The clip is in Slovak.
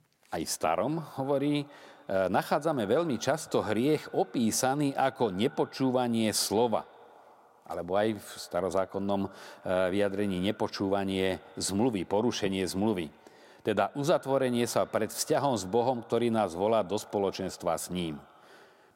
aj v Starom, hovorí nachádzame veľmi často hriech opísaný ako nepočúvanie slova. Alebo aj v starozákonnom vyjadrení nepočúvanie zmluvy, porušenie zmluvy. Teda uzatvorenie sa pred vzťahom s Bohom, ktorý nás volá do spoločenstva s ním.